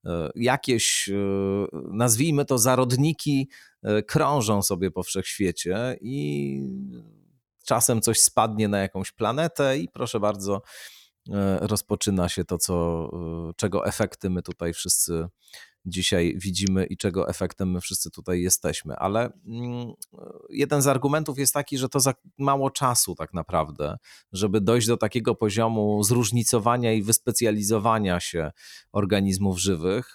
y, jakieś y, nazwijmy to zarodniki, y, krążą sobie po wszechświecie i czasem coś spadnie na jakąś planetę, i proszę bardzo. Rozpoczyna się to, co, czego efekty my tutaj wszyscy dzisiaj widzimy i czego efektem my wszyscy tutaj jesteśmy. Ale jeden z argumentów jest taki, że to za mało czasu, tak naprawdę, żeby dojść do takiego poziomu zróżnicowania i wyspecjalizowania się organizmów żywych